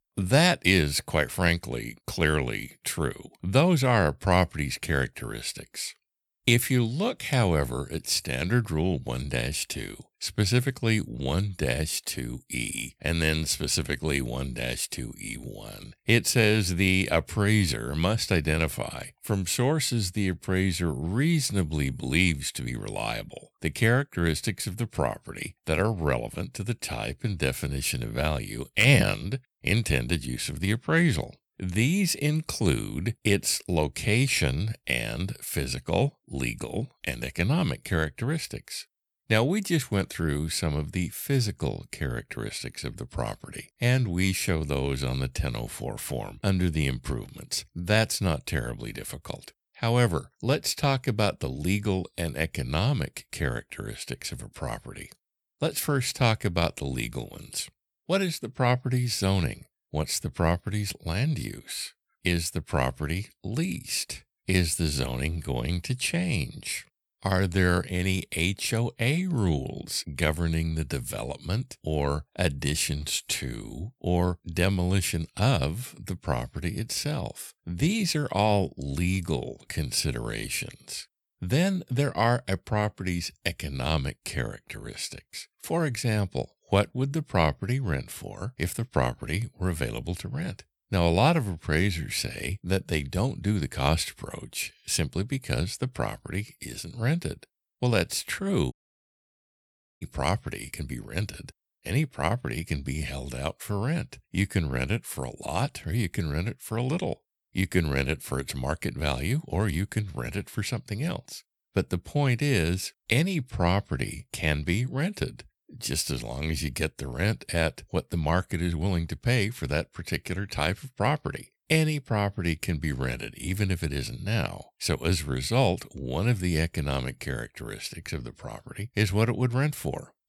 That is, quite frankly, clearly true. Those are a property's characteristics. If you look, however, at Standard Rule 1-2, specifically 1-2e, and then specifically 1-2e1, it says the appraiser must identify, from sources the appraiser reasonably believes to be reliable, the characteristics of the property that are relevant to the type and definition of value and intended use of the appraisal. These include its location and physical, legal, and economic characteristics. Now, we just went through some of the physical characteristics of the property, and we show those on the 1004 form under the improvements. That's not terribly difficult. However, let's talk about the legal and economic characteristics of a property. Let's first talk about the legal ones. What is the property's zoning? What's the property's land use? Is the property leased? Is the zoning going to change? Are there any HOA rules governing the development or additions to or demolition of the property itself? These are all legal considerations. Then there are a property's economic characteristics. For example, what would the property rent for if the property were available to rent? Now, a lot of appraisers say that they don't do the cost approach simply because the property isn't rented. Well, that's true, property can be rented. Any property can be held out for rent. You can rent it for a lot or you can rent it for a little. You can rent it for its market value or you can rent it for something else. But the point is, any property can be rented. Just as long as you get the rent at what the market is willing to pay for that particular type of property. Any property can be rented, even if it isn't now. So, as a result, one of the economic characteristics of the property is what it would rent for.